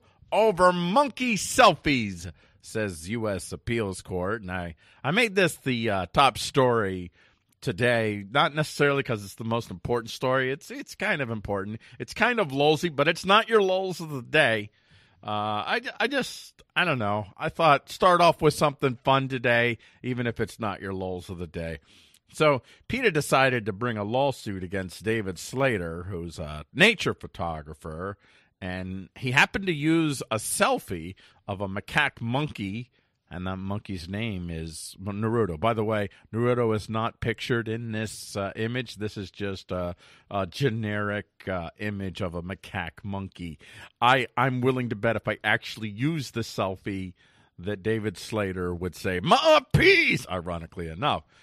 over monkey selfies. Says U.S. Appeals Court, and I I made this the uh, top story today. Not necessarily because it's the most important story. It's it's kind of important. It's kind of lousy, but it's not your lulz of the day. Uh, I I just I don't know. I thought start off with something fun today, even if it's not your lulz of the day. So Peter decided to bring a lawsuit against David Slater, who's a nature photographer. And he happened to use a selfie of a macaque monkey, and that monkey's name is Naruto. By the way, Naruto is not pictured in this uh, image. This is just a, a generic uh, image of a macaque monkey. I, I'm willing to bet if I actually use the selfie that David Slater would say, My peace, ironically enough.